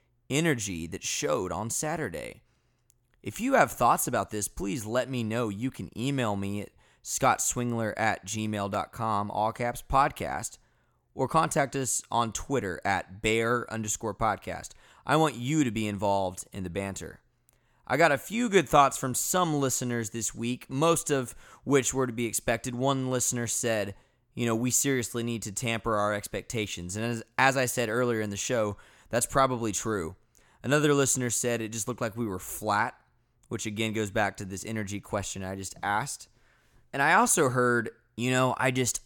energy that showed on Saturday. If you have thoughts about this, please let me know. You can email me at Scott Swingler at gmail.com, all caps podcast, or contact us on Twitter at bear underscore podcast. I want you to be involved in the banter. I got a few good thoughts from some listeners this week, most of which were to be expected. One listener said, you know, we seriously need to tamper our expectations. And as, as I said earlier in the show, that's probably true. Another listener said, it just looked like we were flat, which again goes back to this energy question I just asked. And I also heard, you know, I just